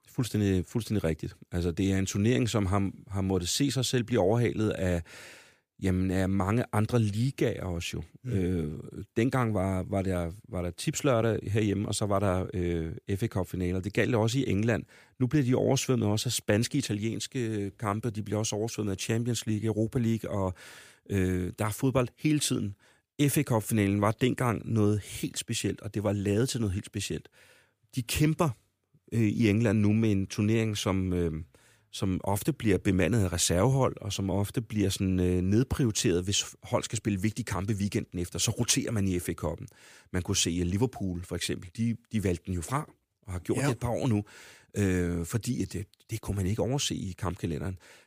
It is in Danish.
Fuldstændig, fuldstændig rigtigt. Altså, det er en turnering, som har måttet se sig selv blive overhalet af, jamen, af mange andre ligaer også jo. Mm. Øh, dengang var var der var der tipslørdag herhjemme, og så var der øh, fa Cup finaler Det galt også i England. Nu bliver de oversvømmet også af spanske-italienske kampe, de bliver også oversvømmet af Champions League, Europa League, og... Der er fodbold hele tiden. FA Cup finalen var dengang noget helt specielt, og det var lavet til noget helt specielt. De kæmper øh, i England nu med en turnering, som, øh, som ofte bliver bemandet af reservehold, og som ofte bliver sådan øh, nedprioriteret, hvis hold skal spille vigtige kampe i weekenden efter, så roterer man i FA Cup'en. Man kunne se, Liverpool for eksempel, de, de valgte den jo fra, og har gjort ja. det et par år nu. Øh, fordi det, det, kunne man ikke overse i kampkalenderen.